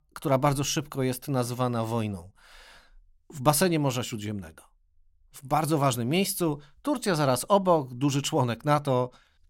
która bardzo szybko jest nazywana wojną. W basenie Morza Śródziemnego. W bardzo ważnym miejscu Turcja, zaraz obok duży członek NATO.